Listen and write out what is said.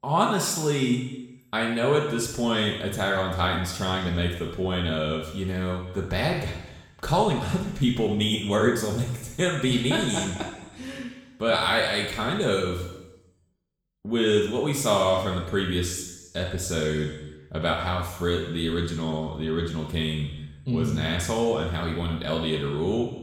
honestly. I know at this point Attack on Titans trying to make the point of, you know, the bad guy calling other people mean words will make them be mean. but I, I kind of with what we saw from the previous episode about how Frit, the original the original king was mm-hmm. an asshole and how he wanted Eldia to rule,